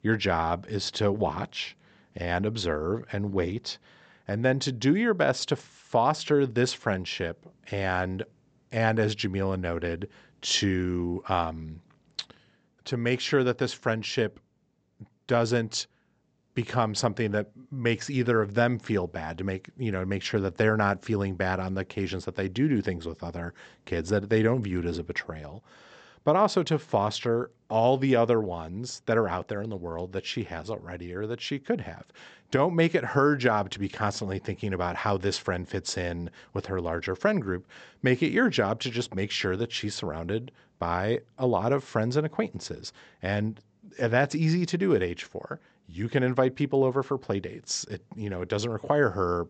your job is to watch and observe and wait, and then to do your best to foster this friendship and and as Jamila noted, to um, to make sure that this friendship doesn't become something that makes either of them feel bad to make you know make sure that they're not feeling bad on the occasions that they do do things with other kids that they don't view it as a betrayal but also to foster all the other ones that are out there in the world that she has already or that she could have don't make it her job to be constantly thinking about how this friend fits in with her larger friend group make it your job to just make sure that she's surrounded by a lot of friends and acquaintances and and that's easy to do at age four. You can invite people over for play dates. It you know, it doesn't require her